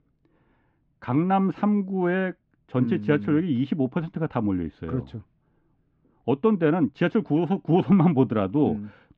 음. 강남 3구의 전체 음. 지하철역이 25%가 다 몰려 있어요. 그렇죠. 어떤 때는 지하철 9호선, 9호선만 보더라도 음.